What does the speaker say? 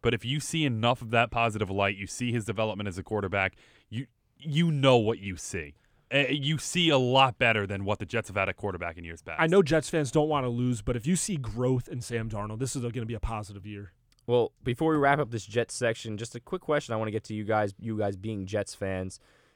But if you see enough of that positive light, you see his development as a quarterback, you, you know what you see. You see a lot better than what the Jets have had a quarterback in years past. I know Jets fans don't want to lose, but if you see growth in Sam Darnold, this is going to be a positive year. Well, before we wrap up this Jets section, just a quick question I want to get to you guys. You guys being Jets fans,